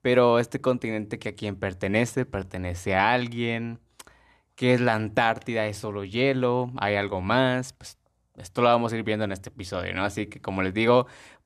Pero este continente que a quien pertenece, pertenece a alguien. ¿Qué es la Antártida? ¿Es solo hielo? ¿Hay algo más? Pues esto lo vamos a ir viendo en este episodio, ¿no? Así que como les digo,